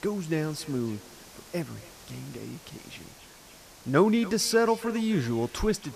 goes down smooth for every game day occasion. No need to settle for the usual. Twisted